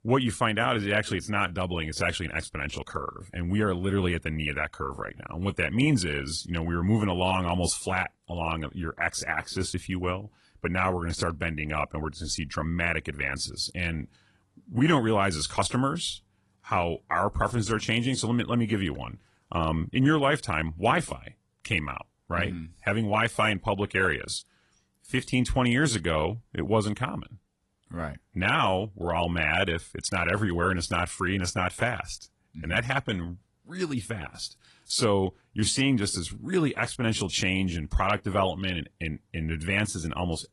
What you find out is actually it's not doubling. It's actually an exponential curve. And we are literally at the knee of that curve right now. And what that means is, you know, we were moving along almost flat along your X axis, if you will. But now we're going to start bending up and we're just going to see dramatic advances. And we don't realize as customers how our preferences are changing. So let me, let me give you one. Um, in your lifetime, Wi-Fi came out right mm-hmm. having wi-fi in public areas 15 20 years ago it wasn't common right now we're all mad if it's not everywhere and it's not free and it's not fast mm-hmm. and that happened really fast so you're seeing just this really exponential change in product development and, and, and advances in almost